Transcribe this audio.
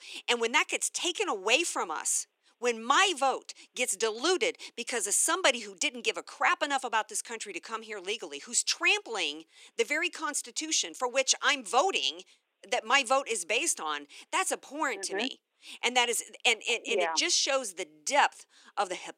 And when that gets taken away from us, when my vote gets diluted because of somebody who didn't give a crap enough about this country to come here legally, who's trampling the very Constitution for which I'm voting, that my vote is based on, that's abhorrent mm-hmm. to me. And that is, and, and, and yeah. it just shows the depth of the